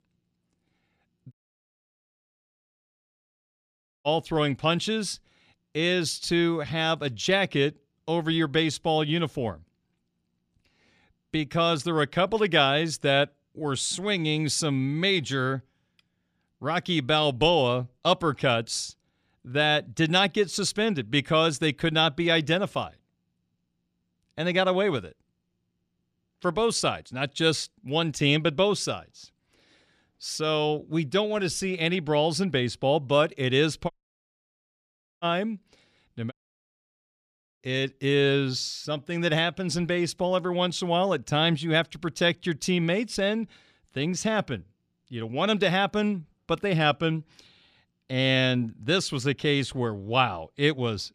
brawl throwing punches is to have a jacket. Over your baseball uniform. Because there were a couple of guys that were swinging some major Rocky Balboa uppercuts that did not get suspended because they could not be identified. And they got away with it for both sides, not just one team, but both sides. So we don't want to see any brawls in baseball, but it is part time. No matter it is something that happens in baseball every once in a while. At times, you have to protect your teammates, and things happen. You don't want them to happen, but they happen. And this was a case where, wow, it was